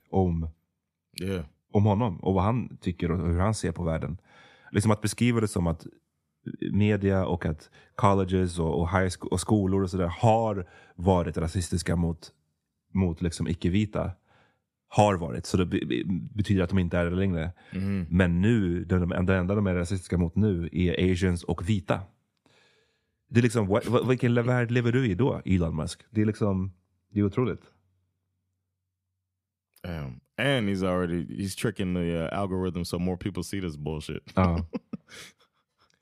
om, yeah. om honom och vad han tycker och hur han ser på världen. Liksom att beskriva det som att media och att colleges och, och, high och skolor och sådär har varit rasistiska mot, mot liksom icke-vita. Har varit, så det betyder att de inte är det längre. Mm. Men nu, det, det enda de är rasistiska mot nu är asians och vita. some like, what, what can live do you do, Elon Musk? It's some deal through Um and he's already he's tricking the uh, algorithm so more people see this bullshit. Uh -huh.